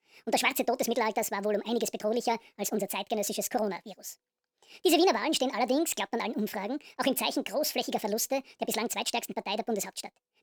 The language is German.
Und der schwarze Tod des Mittelalters war wohl um einiges bedrohlicher als unser zeitgenössisches Coronavirus. Diese Wiener Wahlen stehen allerdings, glaubt man allen Umfragen, auch im Zeichen großflächiger Verluste der bislang zweitstärksten Partei der Bundeshauptstadt.